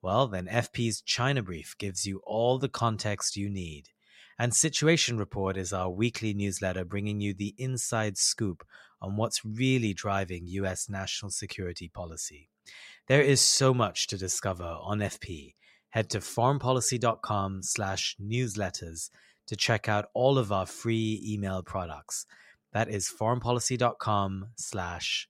Well, then FP's China Brief gives you all the context you need and situation report is our weekly newsletter bringing you the inside scoop on what's really driving u.s. national security policy. there is so much to discover on fp. head to foreignpolicy.com slash newsletters to check out all of our free email products. that is foreignpolicy.com slash